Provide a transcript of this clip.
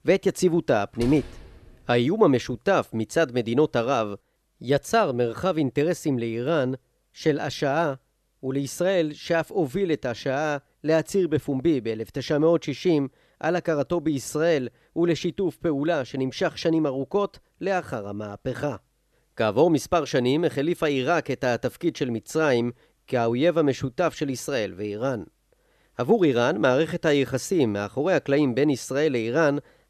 ואת יציבותה הפנימית. האיום המשותף מצד מדינות ערב יצר מרחב אינטרסים לאיראן של השעה ולישראל שאף הוביל את השעה להצהיר בפומבי ב-1960 על הכרתו בישראל ולשיתוף פעולה שנמשך שנים ארוכות לאחר המהפכה. כעבור מספר שנים החליפה עיראק את התפקיד של מצרים כאויב המשותף של ישראל ואיראן. עבור איראן, מערכת היחסים מאחורי הקלעים בין ישראל לאיראן